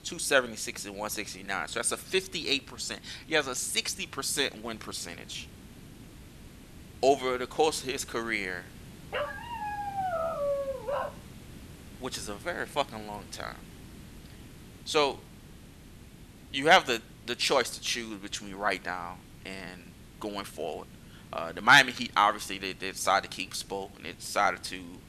and well overall, I'm sorry, it's 276 and 169. So that's a 58%. He has a 60% win percentage over the course of his career. Which is a very fucking long time. So you have the, the choice to choose between right now and going forward. Uh, the Miami Heat obviously they, they decided to keep Spo and they decided to